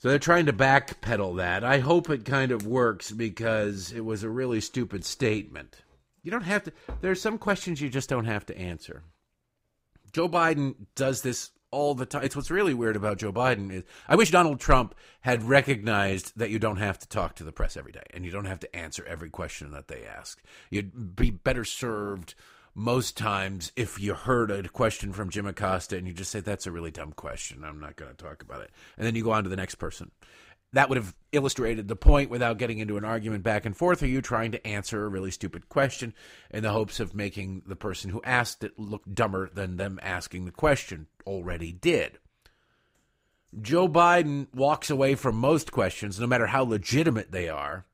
So they're trying to backpedal that. I hope it kind of works because it was a really stupid statement. You don't have to. There are some questions you just don't have to answer. Joe Biden does this all the time. It's what's really weird about Joe Biden is I wish Donald Trump had recognized that you don't have to talk to the press every day and you don't have to answer every question that they ask. You'd be better served most times if you heard a question from Jim Acosta and you just say that's a really dumb question. I'm not going to talk about it, and then you go on to the next person. That would have illustrated the point without getting into an argument back and forth, are you trying to answer a really stupid question in the hopes of making the person who asked it look dumber than them asking the question already did? joe biden walks away from most questions, no matter how legitimate they are,